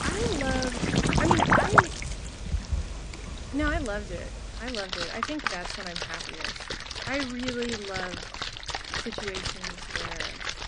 i loved i mean i or hate about it no i loved it i loved it i think that's when i'm happiest i really love situations where